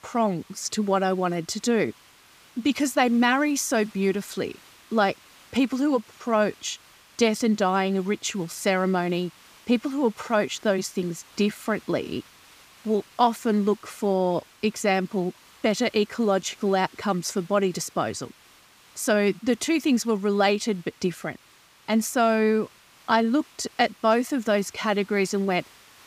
prongs to what I wanted to do because they marry so beautifully. Like people who approach death and dying, a ritual ceremony, people who approach those things differently will often look for example, Better ecological outcomes for body disposal. So the two things were related but different. And so I looked at both of those categories and went,